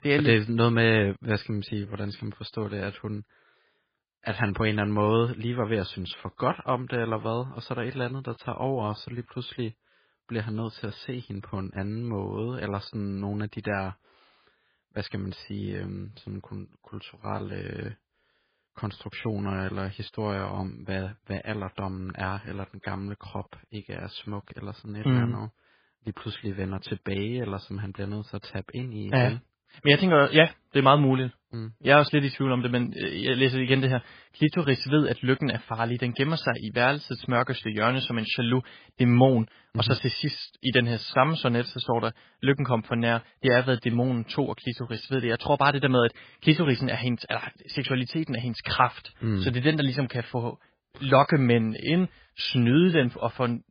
det, det er så lidt... det er noget med, hvad skal man sige, hvordan skal man forstå det, at hun at han på en eller anden måde lige var ved at synes for godt om det eller hvad, og så er der et eller andet, der tager over, og så lige pludselig bliver han nødt til at se hende på en anden måde, eller sådan nogle af de der, hvad skal man sige, øhm, sådan kulturelle konstruktioner eller historier om, hvad, hvad alderdommen er, eller den gamle krop ikke er smuk, eller sådan et mm. eller andet, lige pludselig vender tilbage, eller som han bliver nødt til at tabe ind i ja. igen. Men jeg tænker, ja, det er meget muligt. Mm. Jeg er også lidt i tvivl om det, men jeg læser igen det her. Klitoris ved, at lykken er farlig. Den gemmer sig i værelsets mørkeste hjørne som en jaloux dæmon. Mm-hmm. Og så til sidst i den her samme sonet, så står der, lykken kom for nær. Det er, hvad dæmonen to og klitoris ved det. Jeg tror bare det der med, at klitorisen er hendes, eller seksualiteten er hendes kraft. Mm. Så det er den, der ligesom kan få lokke mænd ind, snyde dem og